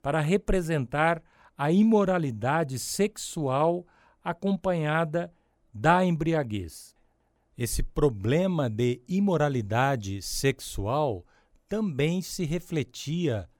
para representar a imoralidade sexual acompanhada da embriaguez. Esse problema de imoralidade sexual também se refletia